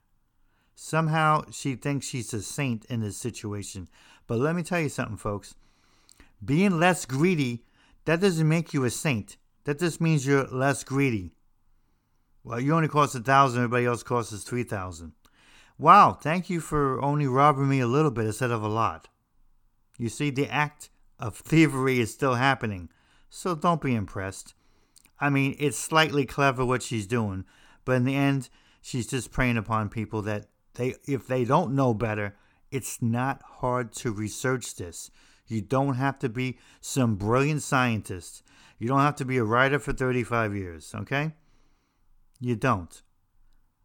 Somehow, she thinks she's a saint in this situation. But let me tell you something, folks: being less greedy that doesn't make you a saint. That just means you're less greedy. Well, you only cost a thousand; everybody else costs three thousand wow thank you for only robbing me a little bit instead of a lot you see the act of thievery is still happening so don't be impressed i mean it's slightly clever what she's doing but in the end she's just preying upon people that they if they don't know better it's not hard to research this you don't have to be some brilliant scientist you don't have to be a writer for 35 years okay you don't